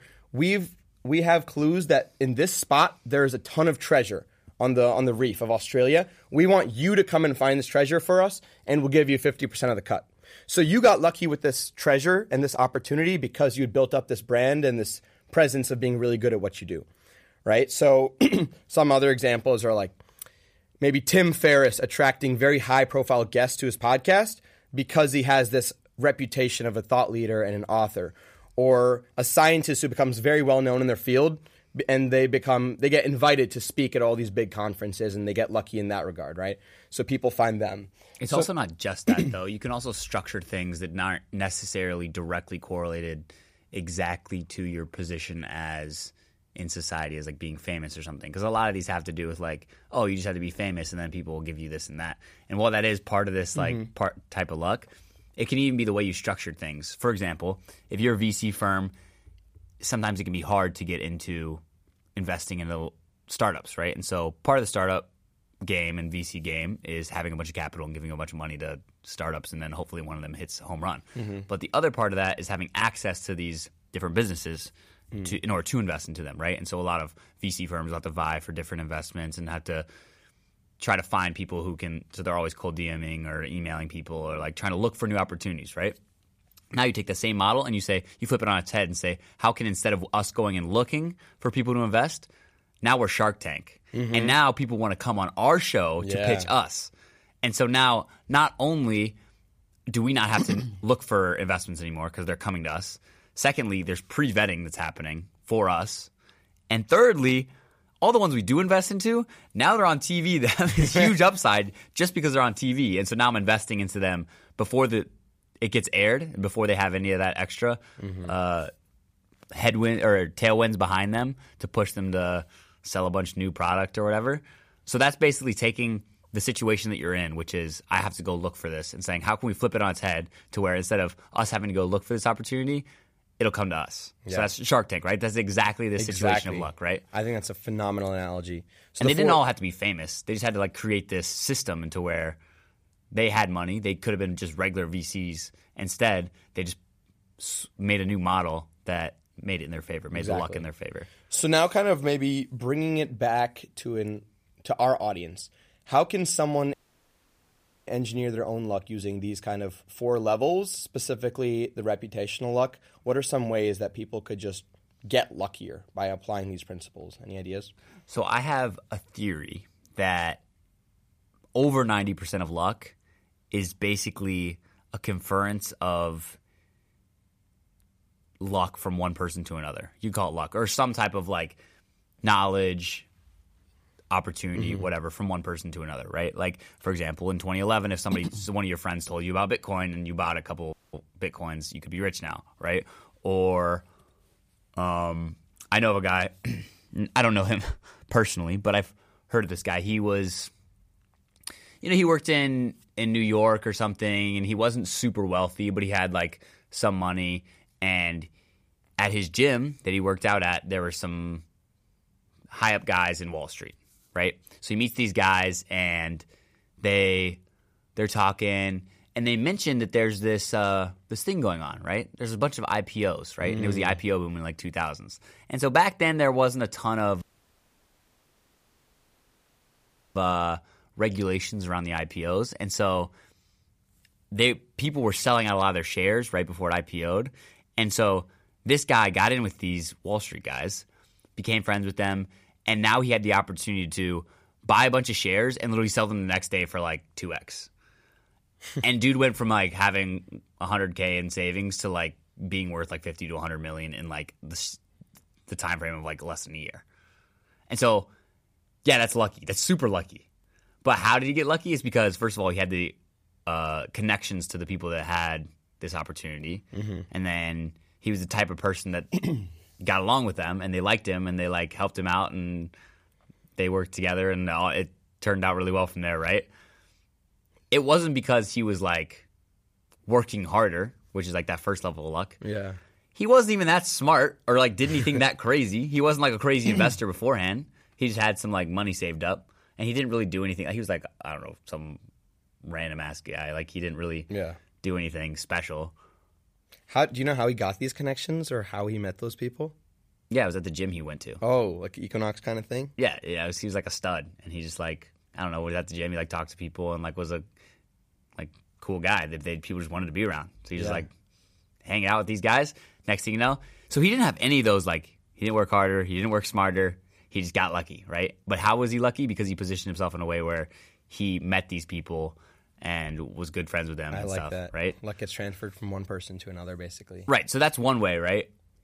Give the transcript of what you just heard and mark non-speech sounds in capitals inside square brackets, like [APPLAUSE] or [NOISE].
We've we have clues that in this spot there is a ton of treasure on the on the reef of Australia. We want you to come and find this treasure for us and we'll give you 50% of the cut." So you got lucky with this treasure and this opportunity because you would built up this brand and this presence of being really good at what you do. Right? So [CLEARS THROAT] some other examples are like maybe Tim Ferriss attracting very high-profile guests to his podcast because he has this reputation of a thought leader and an author or a scientist who becomes very well known in their field and they become they get invited to speak at all these big conferences and they get lucky in that regard right so people find them it's so- also not just that though [CLEARS THROAT] you can also structure things that aren't necessarily directly correlated exactly to your position as in society as like being famous or something because a lot of these have to do with like oh you just have to be famous and then people will give you this and that and while that is part of this mm-hmm. like part type of luck it can even be the way you structured things for example if you're a vc firm sometimes it can be hard to get into investing in the startups right and so part of the startup game and vc game is having a bunch of capital and giving a bunch of money to startups and then hopefully one of them hits home run mm-hmm. but the other part of that is having access to these different businesses to, in order to invest into them, right? And so a lot of VC firms have to vie for different investments and have to try to find people who can. So they're always cold DMing or emailing people or like trying to look for new opportunities, right? Now you take the same model and you say, you flip it on its head and say, how can instead of us going and looking for people to invest, now we're Shark Tank. Mm-hmm. And now people want to come on our show yeah. to pitch us. And so now not only do we not have [LAUGHS] to look for investments anymore because they're coming to us. Secondly, there's pre vetting that's happening for us. And thirdly, all the ones we do invest into, now that they're on TV. They have a huge [LAUGHS] upside just because they're on TV. And so now I'm investing into them before the, it gets aired, before they have any of that extra mm-hmm. uh, headwind or tailwinds behind them to push them to sell a bunch of new product or whatever. So that's basically taking the situation that you're in, which is I have to go look for this and saying, how can we flip it on its head to where instead of us having to go look for this opportunity, it'll come to us yep. so that's shark tank right that's exactly the situation exactly. of luck right i think that's a phenomenal analogy so and the they Ford... didn't all have to be famous they just had to like create this system into where they had money they could have been just regular vcs instead they just made a new model that made it in their favor made exactly. the luck in their favor so now kind of maybe bringing it back to an to our audience how can someone engineer their own luck using these kind of four levels, specifically the reputational luck? What are some ways that people could just get luckier by applying these principles? Any ideas? So, I have a theory that over 90% of luck is basically a conference of luck from one person to another. You call it luck, or some type of like knowledge opportunity, mm-hmm. whatever, from one person to another. right? like, for example, in 2011, if somebody, [LAUGHS] one of your friends told you about bitcoin and you bought a couple bitcoins, you could be rich now, right? or um, i know of a guy, [CLEARS THROAT] i don't know him [LAUGHS] personally, but i've heard of this guy. he was, you know, he worked in in new york or something, and he wasn't super wealthy, but he had like some money, and at his gym that he worked out at, there were some high-up guys in wall street. Right. So he meets these guys and they they're talking and they mentioned that there's this uh, this thing going on, right? There's a bunch of IPOs, right? Mm-hmm. And it was the IPO boom in like two thousands. And so back then there wasn't a ton of uh, regulations around the IPOs, and so they people were selling out a lot of their shares right before it IPO'd. And so this guy got in with these Wall Street guys, became friends with them, and now he had the opportunity to buy a bunch of shares, and literally sell them the next day for, like, 2X. [LAUGHS] and dude went from, like, having 100K in savings to, like, being worth, like, 50 to 100 million in, like, the, the time frame of, like, less than a year. And so, yeah, that's lucky. That's super lucky. But how did he get lucky? Is because, first of all, he had the uh, connections to the people that had this opportunity. Mm-hmm. And then he was the type of person that [CLEARS THROAT] got along with them, and they liked him, and they, like, helped him out and they worked together and it turned out really well from there right it wasn't because he was like working harder which is like that first level of luck yeah he wasn't even that smart or like did anything [LAUGHS] that crazy he wasn't like a crazy [CLEARS] investor [THROAT] beforehand he just had some like money saved up and he didn't really do anything he was like i don't know some random ass guy like he didn't really yeah. do anything special how do you know how he got these connections or how he met those people yeah, it was at the gym. He went to oh, like Equinox kind of thing. Yeah, yeah, it was, he was like a stud, and he just like I don't know. Was at the gym. He like talked to people, and like was a like, cool guy that they, people just wanted to be around. So he was yeah. just like hanging out with these guys. Next thing you know, so he didn't have any of those. Like he didn't work harder. He didn't work smarter. He just got lucky, right? But how was he lucky? Because he positioned himself in a way where he met these people and was good friends with them. I and like stuff, that. Right? Luck gets transferred from one person to another, basically. Right. So that's one way, right?